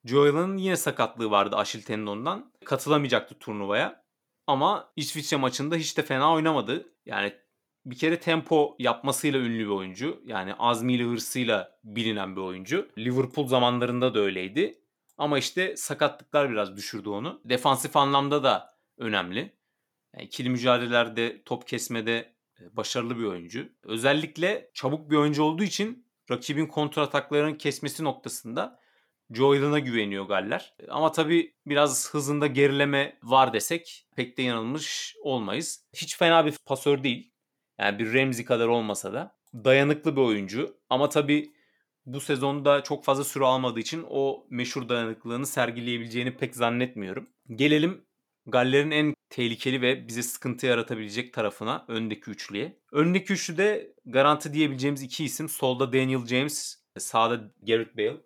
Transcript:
Joel'ın yine sakatlığı vardı Aşil tendondan Katılamayacaktı turnuvaya. Ama İsviçre maçında hiç de fena oynamadı. Yani bir kere tempo yapmasıyla ünlü bir oyuncu. Yani azmiyle, hırsıyla bilinen bir oyuncu. Liverpool zamanlarında da öyleydi. Ama işte sakatlıklar biraz düşürdü onu. Defansif anlamda da önemli. Yani Kil mücadelelerde, top kesmede başarılı bir oyuncu. Özellikle çabuk bir oyuncu olduğu için rakibin ataklarının kesmesi noktasında Joylan'a güveniyor Galler. Ama tabii biraz hızında gerileme var desek pek de yanılmış olmayız. Hiç fena bir pasör değil. Yani bir Remzi kadar olmasa da. Dayanıklı bir oyuncu. Ama tabii bu sezonda çok fazla süre almadığı için o meşhur dayanıklılığını sergileyebileceğini pek zannetmiyorum. Gelelim Galler'in en tehlikeli ve bize sıkıntı yaratabilecek tarafına. Öndeki üçlüye. Öndeki üçlü de garanti diyebileceğimiz iki isim. Solda Daniel James. Sağda Garrett Bale.